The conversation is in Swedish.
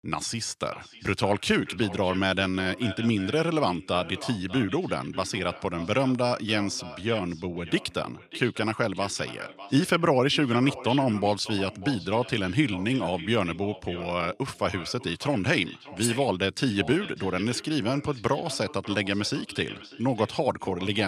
nazister. Brutal kuk bidrar med den inte mindre relevanta det 10 budorden, baserat på den berömda Jens björnbo dikten Kukarna själva säger i februari 2019 ombads vi att bidra till en hyllning av Björnebo på Uffahuset i Trondheim. Vi valde tio bud då den är skriven på ett bra sätt att lägga musik till. Något